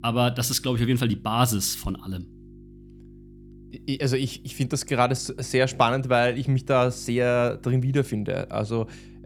aber das ist, glaube ich, auf jeden Fall die Basis von allem. Also ich, ich finde das gerade sehr spannend, weil ich mich da sehr drin wiederfinde. Also.